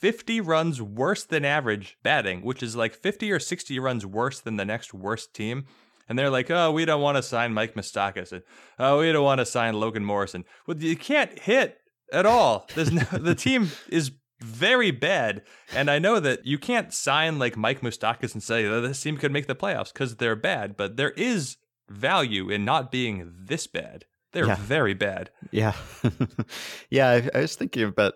runs worse than average batting, which is like 50 or 60 runs worse than the next worst team. And they're like, oh, we don't want to sign Mike Mustakas, and oh we don't want to sign Logan Morrison. Well you can't hit at all. There's no, the team is very bad. and I know that you can't sign like Mike Mustakas and say oh, this team could make the playoffs because they're bad, but there is value in not being this bad. They're yeah. very bad. Yeah, yeah. I, I was thinking about